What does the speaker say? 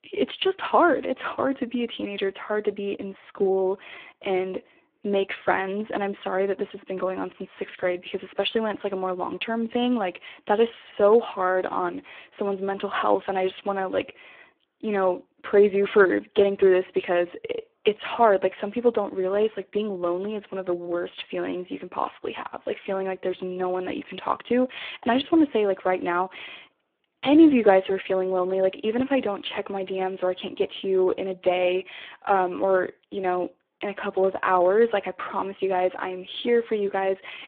it's just hard. It's hard to be a teenager, it's hard to be in school, and make friends and i'm sorry that this has been going on since 6th grade because especially when it's like a more long-term thing like that is so hard on someone's mental health and i just want to like you know praise you for getting through this because it's hard like some people don't realize like being lonely is one of the worst feelings you can possibly have like feeling like there's no one that you can talk to and i just want to say like right now any of you guys who are feeling lonely like even if i don't check my dms or i can't get to you in a day um or you know in a couple of hours. Like, I promise you guys, I'm here for you guys.